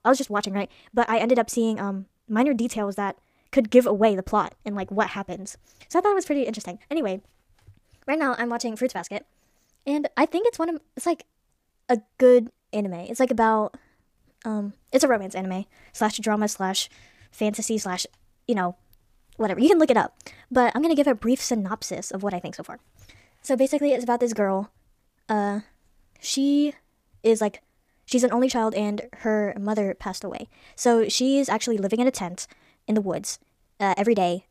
I was just watching right, but I ended up seeing um minor details that could give away the plot and like what happens, so I thought it was pretty interesting anyway, right now, I'm watching Fruits Basket, and I think it's one of it's like a good anime, it's like about um it's a romance anime slash drama slash fantasy slash you know whatever you can look it up but i'm gonna give a brief synopsis of what i think so far so basically it's about this girl uh she is like she's an only child and her mother passed away so she's actually living in a tent in the woods uh, every day,